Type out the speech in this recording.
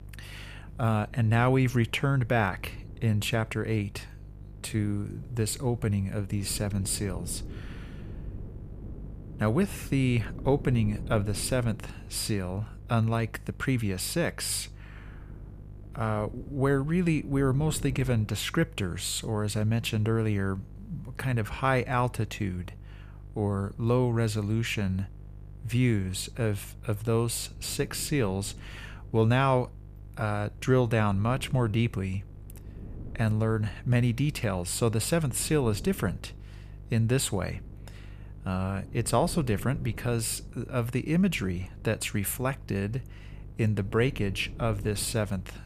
uh, and now we've returned back in chapter eight to this opening of these seven seals now with the opening of the seventh seal unlike the previous six uh, Where really we are mostly given descriptors, or as I mentioned earlier, kind of high altitude or low resolution views of of those six seals. We'll now uh, drill down much more deeply and learn many details. So the seventh seal is different in this way. Uh, it's also different because of the imagery that's reflected. In the breakage of this seventh